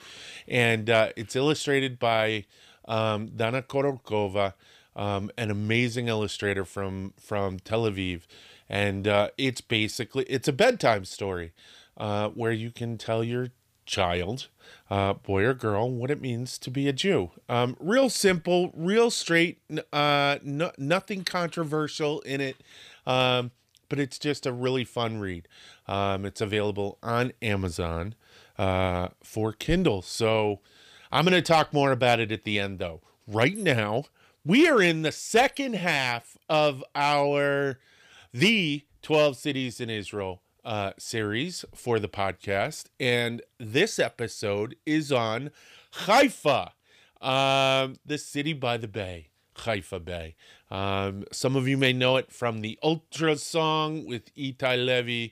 And uh, it's illustrated by um, Dana Korokova. Um, an amazing illustrator from, from tel aviv and uh, it's basically it's a bedtime story uh, where you can tell your child uh, boy or girl what it means to be a jew um, real simple real straight uh, no, nothing controversial in it um, but it's just a really fun read um, it's available on amazon uh, for kindle so i'm going to talk more about it at the end though right now we are in the second half of our the Twelve Cities in Israel uh, series for the podcast, and this episode is on Haifa, uh, the city by the bay, Haifa Bay. Um, some of you may know it from the ultra song with Itai Levy,